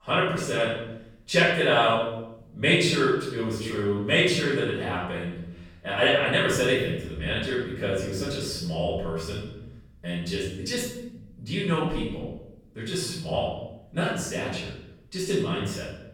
100%. Checked it out made sure it was true made sure that it happened I, I never said anything to the manager because he was such a small person and just it just do you know people they're just small not in stature just in mindset